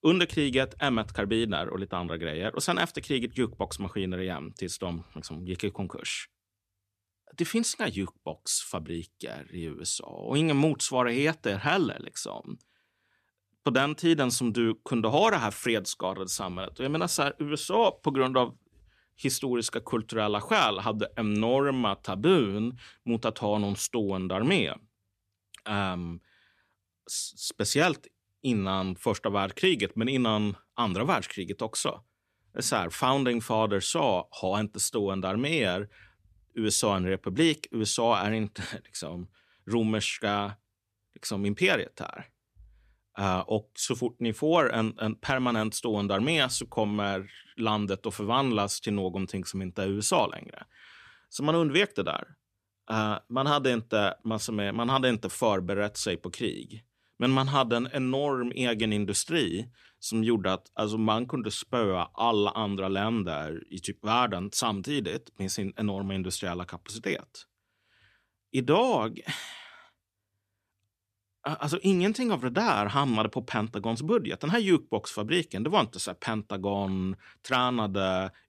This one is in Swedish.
under kriget M1 karbiner och lite andra grejer och sen efter kriget jukeboxmaskiner igen tills de liksom gick i konkurs. Det finns inga jukeboxfabriker i USA och inga motsvarigheter heller. Liksom. På den tiden som du kunde ha det här fredsskadade samhället. Och jag menar så här, USA, på grund av historiska kulturella skäl hade enorma tabun mot att ha någon stående armé. Um, speciellt innan första världskriget, men innan andra världskriget också. Så här, founding Fathers sa, ha inte stående arméer. USA är en republik, USA är inte liksom, romerska liksom, imperiet här. Uh, och så fort ni får en, en permanent stående armé så kommer landet att förvandlas till någonting som inte är USA längre. Så man undvek det där. Uh, man, hade inte med, man hade inte förberett sig på krig. Men man hade en enorm egen industri som gjorde att alltså, man kunde spöa alla andra länder i typ världen samtidigt med sin enorma industriella kapacitet. Idag, alltså Ingenting av det där hamnade på Pentagons budget. Den här jukeboxfabriken det var inte så här pentagon-tränade